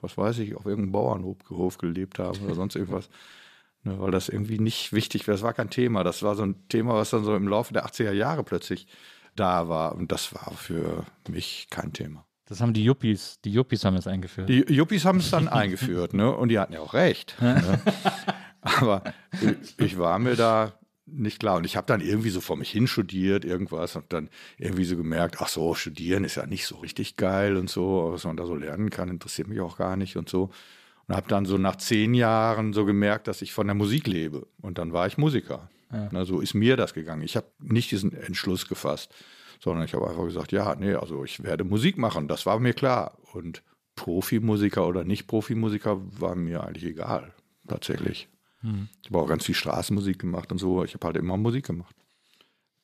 was weiß ich, auf irgendeinem Bauernhof gelebt haben oder sonst irgendwas, ja, weil das irgendwie nicht wichtig war. Das war kein Thema, das war so ein Thema, was dann so im Laufe der 80er Jahre plötzlich da war und das war für mich kein Thema. Das haben die Juppies, die Juppies haben es eingeführt. Die Juppies haben es dann eingeführt, ne? Und die hatten ja auch recht. Ne? Aber ich, ich war mir da nicht klar. Und ich habe dann irgendwie so vor mich hin studiert irgendwas, und dann irgendwie so gemerkt, ach so, studieren ist ja nicht so richtig geil und so. Was man da so lernen kann, interessiert mich auch gar nicht und so. Und habe dann so nach zehn Jahren so gemerkt, dass ich von der Musik lebe. Und dann war ich Musiker. Ja. Ne? So ist mir das gegangen. Ich habe nicht diesen Entschluss gefasst. Sondern ich habe einfach gesagt, ja, nee, also ich werde Musik machen, das war mir klar. Und Profimusiker oder nicht Profimusiker war mir eigentlich egal, tatsächlich. Mhm. Ich habe auch ganz viel Straßenmusik gemacht und so. Ich habe halt immer Musik gemacht.